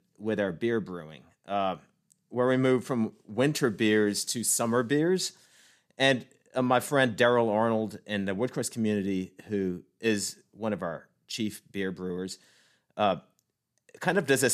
with our beer brewing. Uh, where we moved from winter beers to summer beers. And uh, my friend Daryl Arnold in the Woodcrest community, who is one of our chief beer brewers, uh, kind of does a